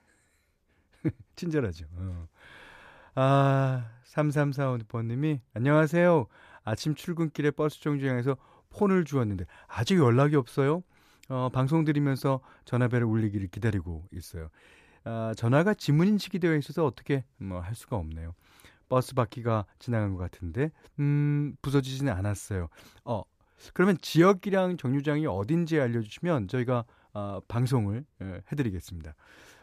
친절하죠 어. 아삼삼사 번님이 안녕하세요 아침 출근길에 버스 정류장에서 폰을 주웠는데 아직 연락이 없어요 어, 방송 드리면서 전화벨을 울리기를 기다리고 있어요. 아, 전화가 지문 인식이 되어 있어서 어떻게 뭐할 수가 없네요. 버스 바퀴가 지나간 것 같은데 음, 부서지지는 않았어요. 어 그러면 지역이랑 정류장이 어딘지 알려주시면 저희가 어, 방송을 에, 해드리겠습니다.